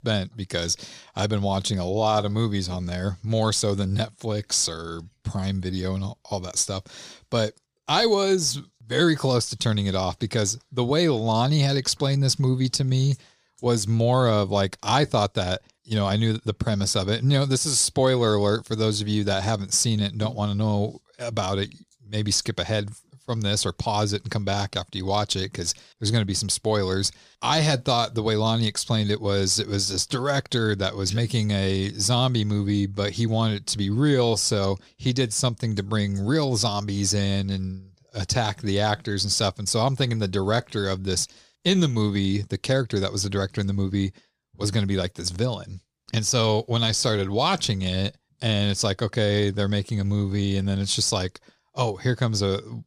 because I've been watching a lot of movies on there more so than Netflix or Prime Video and all, all that stuff. But I was. Very close to turning it off because the way Lonnie had explained this movie to me was more of like, I thought that, you know, I knew the premise of it. And, you know, this is a spoiler alert for those of you that haven't seen it and don't want to know about it. Maybe skip ahead f- from this or pause it and come back after you watch it because there's going to be some spoilers. I had thought the way Lonnie explained it was it was this director that was making a zombie movie, but he wanted it to be real. So he did something to bring real zombies in and, Attack the actors and stuff, and so I'm thinking the director of this in the movie, the character that was the director in the movie, was going to be like this villain. And so, when I started watching it, and it's like, okay, they're making a movie, and then it's just like, oh, here comes a